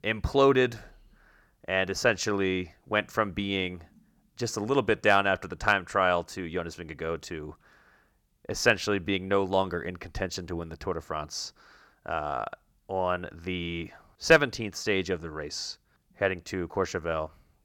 imploded and essentially went from being just a little bit down after the time trial to Jonas Vingegaard to essentially being no longer in contention to win the Tour de France uh on the 17th stage of the race heading to Courchevel